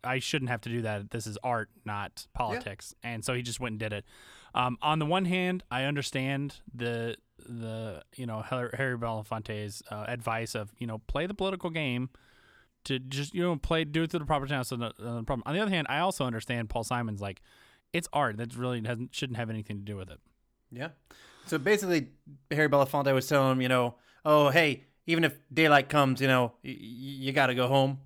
"I shouldn't have to do that. This is art, not politics." Yeah. And so he just went and did it. Um, on the one hand, I understand the the you know Her- Harry Belafonte's uh, advice of you know play the political game to just you know play do it through the proper channels. So the no, no problem. On the other hand, I also understand Paul Simon's like it's art that really doesn't shouldn't have anything to do with it. Yeah. So basically, Harry Belafonte was telling him, you know, oh hey. Even if daylight comes, you know, y- y- you got to go home.